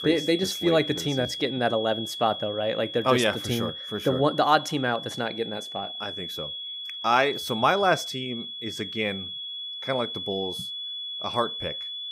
they they just, just feel like the team that's getting that 11th spot though right like they're just oh, yeah, the for team sure, for sure. The, one, the odd team out that's not getting that spot i think so i so my last team is again kind of like the Bulls a heart pick